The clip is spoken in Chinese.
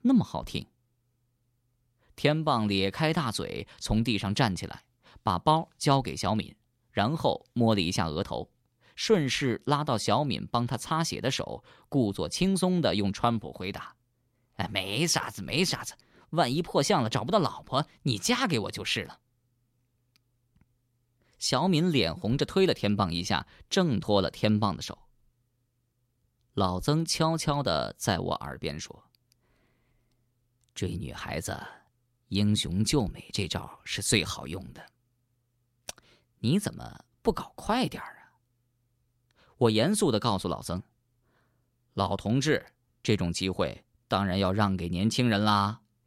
那么好听。天棒咧开大嘴，从地上站起来，把包交给小敏，然后摸了一下额头，顺势拉到小敏帮他擦血的手，故作轻松的用川普回答：“哎，没啥子，没啥子，万一破相了找不到老婆，你嫁给我就是了。”小敏脸红着推了天棒一下，挣脱了天棒的手。老曾悄悄的在我耳边说：“追女孩子。”英雄救美这招是最好用的，你怎么不搞快点啊？我严肃的告诉老曾，老同志，这种机会当然要让给年轻人啦